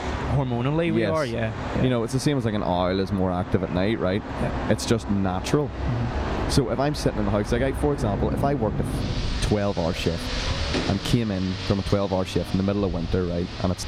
hormonally we yes, are. Yeah, yeah. You know, it's the same as like an owl is more active at night, right? Yeah. It's just natural. Mm-hmm. So if I'm sitting in the house, like I, for example, if I worked a twelve-hour f- shift and came in from a twelve-hour shift in the middle of winter, right, and it's